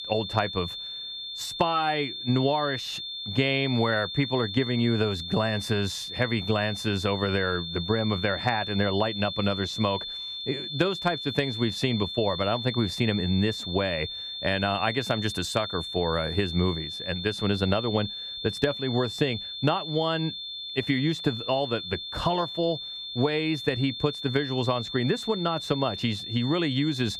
old type of spy noirish game, where people are giving you those glances, heavy glances over their the brim of their hat, and they're lighting up another smoke. It, those types of things we've seen before, but I don't think we've seen them in this way. And uh, I guess I'm just a sucker for uh, his movies, and this one is another one that's definitely worth seeing. Not one if you're used to all the, the colorful ways that he puts the visuals on screen this one not so much He's, he really uses